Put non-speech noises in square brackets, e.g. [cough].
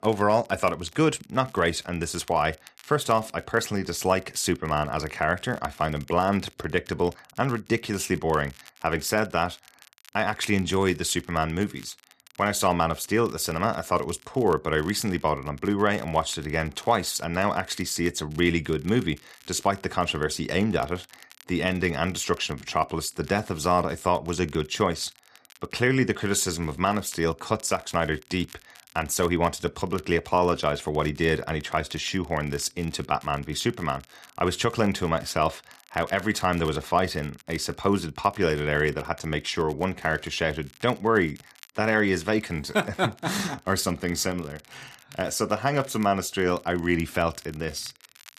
Overall, I thought it was good, not great, and this is why. First off, I personally dislike Superman as a character. I find him bland, predictable, and ridiculously boring. Having said that, I actually enjoyed the Superman movies. When I saw Man of Steel at the cinema, I thought it was poor, but I recently bought it on Blu-ray and watched it again twice, and now actually see it's a really good movie. Despite the controversy aimed at it, the ending and destruction of Metropolis, the death of Zod, I thought was a good choice." But clearly the criticism of Man of Steel cut Zack Snyder deep, and so he wanted to publicly apologise for what he did and he tries to shoehorn this into Batman v Superman. I was chuckling to myself how every time there was a fight in a supposed populated area that had to make sure one character shouted Don't worry, that area is vacant [laughs] or something similar. Uh, so the hang-ups of Man of Steel I really felt in this.